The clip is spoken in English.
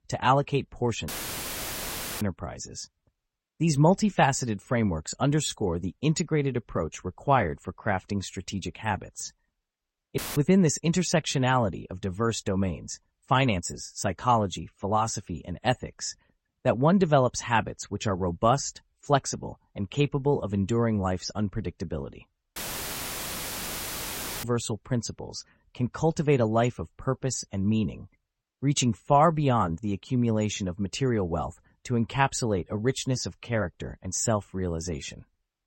to allocate portions enterprises. These multifaceted frameworks underscore the integrated approach required for crafting strategic habits. It within this intersectionality of diverse domains Finances, psychology, philosophy, and ethics, that one develops habits which are robust, flexible, and capable of enduring life's unpredictability. universal principles can cultivate a life of purpose and meaning, reaching far beyond the accumulation of material wealth to encapsulate a richness of character and self realization.